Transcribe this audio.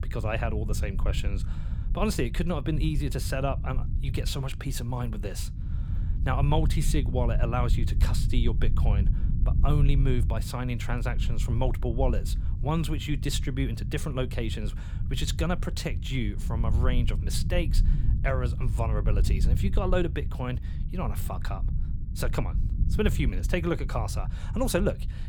because I had all the same questions. But honestly, it could not have been easier to set up. And you get so much peace of mind with this. Now, a multi sig wallet allows you to custody your Bitcoin, but only move by signing transactions from multiple wallets, ones which you distribute into different locations, which is going to protect you from a range of mistakes, errors, and vulnerabilities. And if you've got a load of Bitcoin, you don't want to fuck up. So, come on, spend a few minutes, take a look at Casa. And also, look,